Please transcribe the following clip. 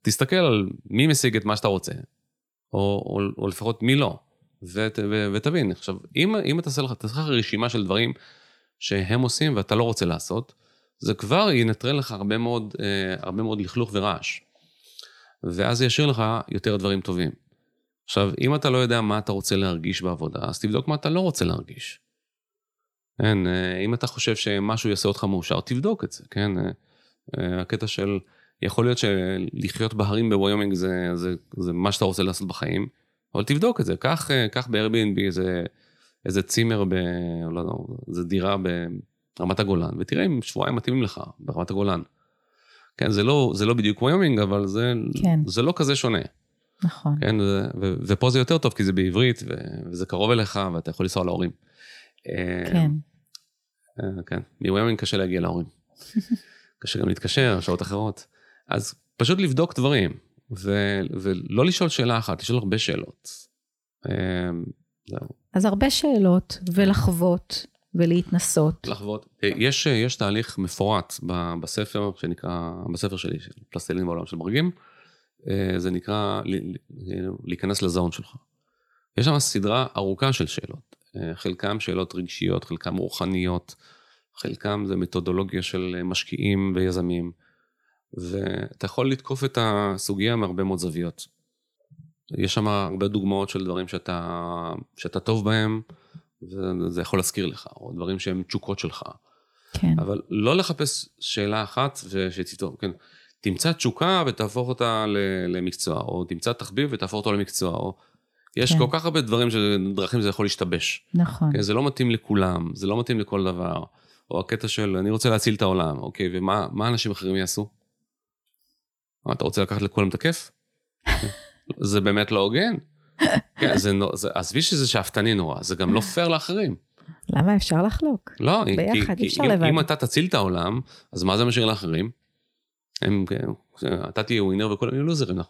תסתכל על מי משיג את מה שאתה רוצה, או, או, או לפחות מי לא, ו, ו, ו, ותבין. עכשיו, אם אתה צריך רשימה של דברים שהם עושים ואתה לא רוצה לעשות, זה כבר ינטרל לך הרבה מאוד, הרבה מאוד לכלוך ורעש, ואז זה ישאיר לך יותר דברים טובים. עכשיו אם אתה לא יודע מה אתה רוצה להרגיש בעבודה אז תבדוק מה אתה לא רוצה להרגיש. כן, אם אתה חושב שמשהו יעשה אותך מאושר תבדוק את זה, כן? הקטע של יכול להיות שלחיות בהרים בוויומינג זה, זה, זה מה שאתה רוצה לעשות בחיים, אבל תבדוק את זה. קח בארבינג בי איזה צימר ב... לא יודע, לא, זה דירה ברמת הגולן ותראה אם שבועיים מתאימים לך ברמת הגולן. כן זה לא, זה לא בדיוק וויומינג אבל זה, כן. זה לא כזה שונה. נכון, ופה זה יותר טוב כי זה בעברית וזה קרוב אליך ואתה יכול לנסוע להורים. כן. כן, נראה לי קשה להגיע להורים. קשה גם להתקשר, שעות אחרות. אז פשוט לבדוק דברים ולא לשאול שאלה אחת, לשאול הרבה שאלות. אז הרבה שאלות ולחוות ולהתנסות. לחוות, יש תהליך מפורט בספר שנקרא, בספר שלי, של פלסטינים בעולם של ברגים. זה נקרא להיכנס לזון שלך. יש שם סדרה ארוכה של שאלות. חלקם שאלות רגשיות, חלקם רוחניות, חלקם זה מתודולוגיה של משקיעים ויזמים, ואתה יכול לתקוף את הסוגיה מהרבה מאוד זוויות. יש שם הרבה דוגמאות של דברים שאתה, שאתה טוב בהם, וזה יכול להזכיר לך, או דברים שהם תשוקות שלך. כן. אבל לא לחפש שאלה אחת שצריך, כן. תמצא תשוקה ותהפוך אותה למקצוע, או תמצא תחביב ותהפוך אותה למקצוע, או יש כן. כל כך הרבה דברים, דרכים זה יכול להשתבש. נכון. כן, זה לא מתאים לכולם, זה לא מתאים לכל דבר, או, או הקטע של אני רוצה להציל את העולם, אוקיי, ומה מה אנשים אחרים יעשו? מה אתה רוצה לקחת לכולם את הכיף? זה באמת לא הוגן. עזבי כן, זה, זה, שזה שאפתני נורא, זה גם לא פייר לאחרים. למה אפשר לחלוק? לא, ביחד כי, כי אם אתה תציל את העולם, אז מה זה משאיר לאחרים? כן, אתה תהיה ווינר וכולם יהיו לוזרים